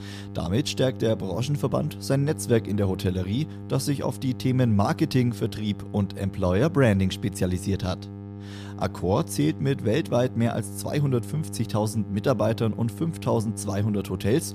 Damit stärkt der Branchenverband sein Netzwerk in der Hotellerie, das sich auf die Themen Marketing, Vertrieb und Employer Branding spezialisiert hat. Accor zählt mit weltweit mehr als 250.000 Mitarbeitern und 5.200 Hotels